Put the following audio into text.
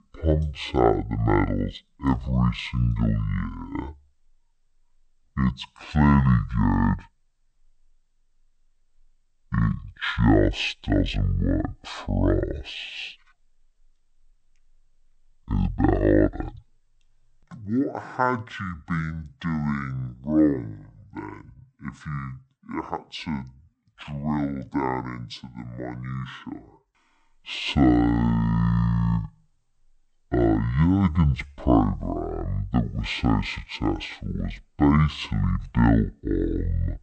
pumps out the medals every single year. It's clearly good. It just doesn't work for us. It's a bit harder. What had you been doing wrong then, if you had to drill down into the minutiae? So uh, Jürgen's program that was so successful was basically built on